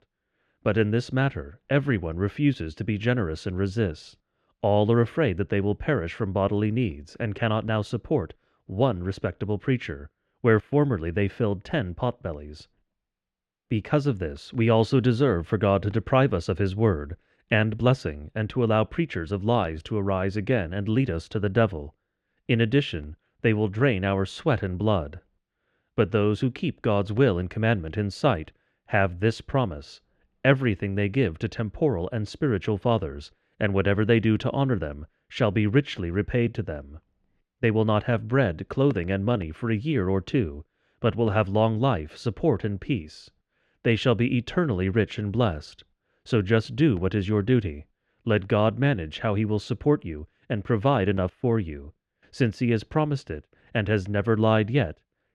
but in this matter everyone refuses to be generous and resists all are afraid that they will perish from bodily needs and cannot now support one respectable preacher where formerly they filled 10 pot bellies because of this we also deserve for God to deprive us of his word and blessing and to allow preachers of lies to arise again and lead us to the devil in addition they will drain our sweat and blood but those who keep God's will and commandment in sight, have this promise: Everything they give to temporal and spiritual fathers, and whatever they do to honor them, shall be richly repaid to them. They will not have bread, clothing, and money for a year or two, but will have long life, support, and peace; they shall be eternally rich and blessed; so just do what is your duty: let God manage how He will support you and provide enough for you, since He has promised it, and has never lied yet.